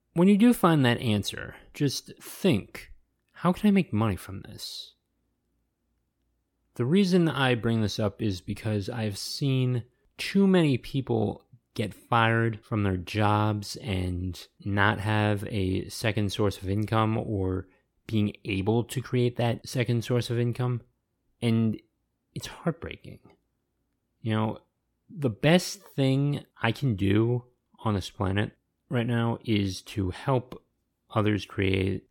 When you do find that answer, just think how can I make money from this? The reason I bring this up is because I've seen too many people. Get fired from their jobs and not have a second source of income or being able to create that second source of income. And it's heartbreaking. You know, the best thing I can do on this planet right now is to help others create